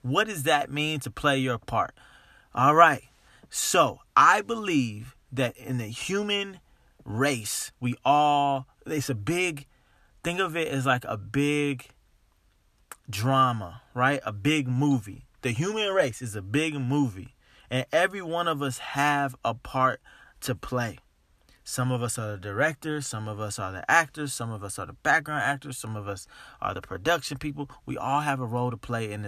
What does that mean to play your part? All right. So I believe that in the human race, we all it's a big think of it as like a big drama, right? A big movie. The human race is a big movie, and every one of us have a part to play. Some of us are the directors. Some of us are the actors. Some of us are the background actors. Some of us are the production people. We all have a role to play in